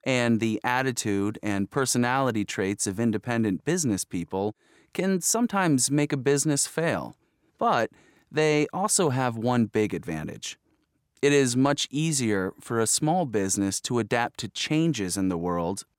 and the attitude and personality traits of independent business people can sometimes make a business fail. But they also have one big advantage. It is much easier for a small business to adapt to changes in the world